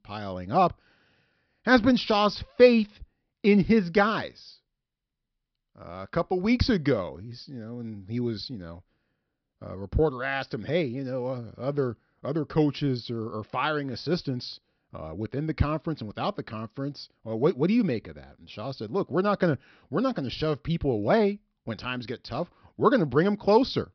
piling up has been shaw's faith in his guys uh, a couple weeks ago he's you know and he was you know a reporter asked him hey you know uh, other other coaches or firing assistants uh, within the conference and without the conference well, what, what do you make of that and shaw said look we're not going to we're not going to shove people away when times get tough we're going to bring them closer